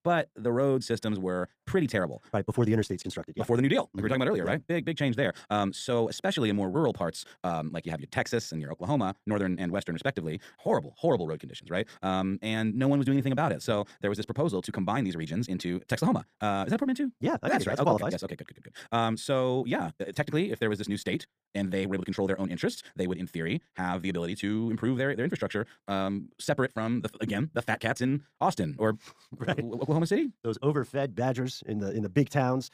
but the road systems were Pretty terrible. Right, before the interstates constructed. Yeah. Before the New Deal, like mm-hmm. we were talking about earlier, yeah. right? Big, big change there. Um, so, especially in more rural parts, um, like you have your Texas and your Oklahoma, northern and western respectively, horrible, horrible road conditions, right? Um, and no one was doing anything about it. So, there was this proposal to combine these regions into Texlahoma. Uh, is that a poor man too? Yeah, I that's, it. that's right. That okay. qualifies. Yes. Okay. Good. Good. Good. Good. Um, so yeah, uh, technically, if there was this new state and they were able to control their own interests, they would, in theory, have the ability to improve their their infrastructure um, separate from the again the fat cats in Austin or right. Oklahoma City. Those overfed badgers in the in the big towns,